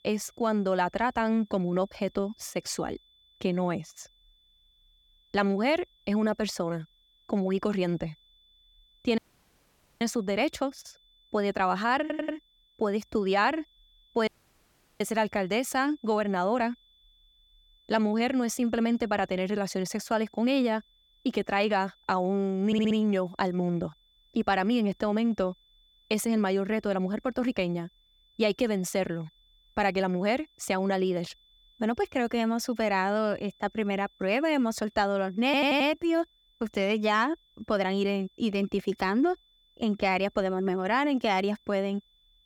es cuando la tratan como un objeto sexual, que no es. La mujer es una persona común y corriente. Tiene sus derechos, puede trabajar, puede estudiar, puede ser alcaldesa, gobernadora. La mujer no es simplemente para tener relaciones sexuales con ella y que traiga a un niño al mundo. Y para mí en este momento, ese es el mayor reto de la mujer puertorriqueña y hay que vencerlo para que la mujer sea una líder. Bueno, pues creo que hemos superado esta primera prueba, hemos soltado los nepios. Ustedes ya podrán ir identificando en qué áreas podemos mejorar, en qué áreas pueden...